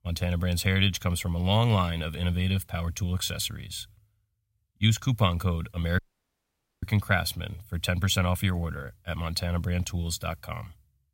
Montana Brand's heritage comes from a long line of innovative power tool accessories use coupon code american craftsman for 10% off your order at montanabrandtools.com